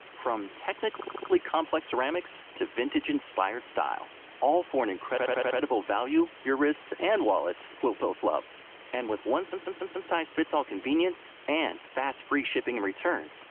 from technically complex ceramics to vintage inspired style. All for an incredible value your wrist and wallet will both love. And with one size fits all convenience and fast free shipping and returns,